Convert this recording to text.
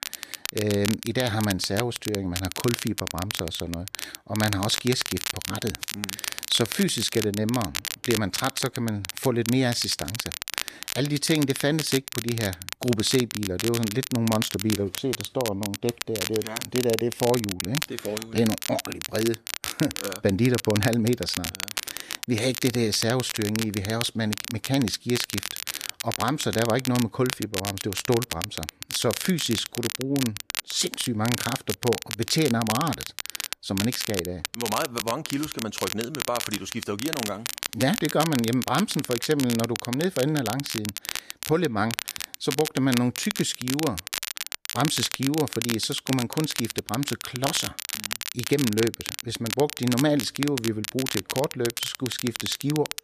Øh, I dag har man servostyring, man har kulfiberbremser og sådan noget, og man har også gearskift på rettet. Mm. Så fysisk er det nemmere. Bliver man træt, så kan man få lidt mere assistance. Alle de ting, det fandtes ikke på de her gruppe C-biler. Det er jo sådan lidt nogle monsterbiler. Du kan se, der står nogle dæk der. Det, der, er Det, der, det er, forhjul, ikke? Det, er det er nogle ordentligt brede ja. Banditter på en halv meter snart. Ja. Vi havde ikke det der servostyring i. Vi havde også manik- mekanisk gearskift. Og bremser, der var ikke noget med kulfiberbremser, det var stålbremser. Så fysisk kunne du bruge en sindssygt mange kræfter på at betjene apparatet, som man ikke skal Hvor dag. Hvor mange kilo skal man trykke ned med, bare fordi du skifter og gear nogle gange? Ja, det gør man. Jamen bremsen for eksempel, når du kom ned fra enden af langsiden på Lemang, så brugte man nogle tykke skiver. Bremseskiver, fordi så skulle man kun skifte bremseklodser mm. igennem løbet. Hvis man brugte de normale skiver, vi vil bruge til et kort løb, så skulle vi skifte skiver